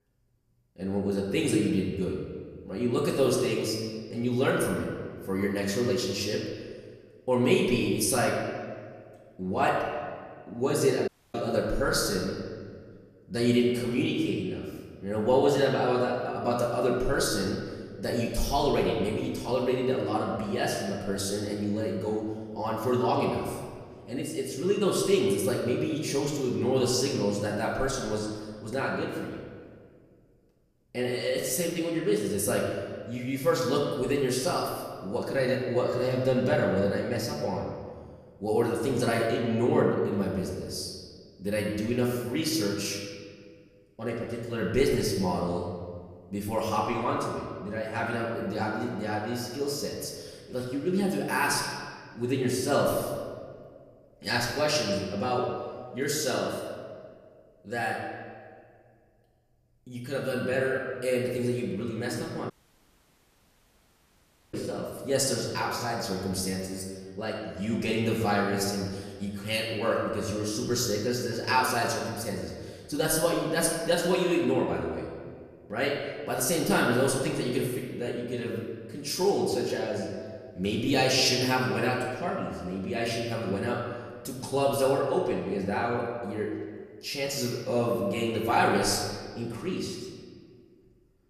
And what was the things that you did good? Right? You look at those things and you learn from it for your next relationship. Or maybe it's like, what was it about the other person that you didn't communicate enough? You know what was it about the about the other person that you tolerated? Maybe you tolerated a lot of BS from the person, and you let it go on for long enough. And it's it's really those things. It's like maybe you chose to ignore the signals that that person was, was not good for you. And it's the same thing with your business. It's like you, you first look within yourself. What could I what could I have done better? What did I mess up on? What were the things that I ignored in my business? Did I do enough research? On a particular business model before hopping onto it? Did I have enough? Did I I have these skill sets? Like, you really have to ask within yourself, ask questions about yourself that you could have done better. And the things that you really messed up on, because yourself. Yes, there's outside circumstances, like you getting the virus and you can't work because you were super sick. There's there's outside circumstances, so that's what you, that's that's what you ignore, by the way, right? But at the same time, there's also things that you could have figured that you could have controlled, such as maybe I shouldn't have went out to parties, maybe I shouldn't have went out to clubs that were open because now your chances of, of getting the virus increased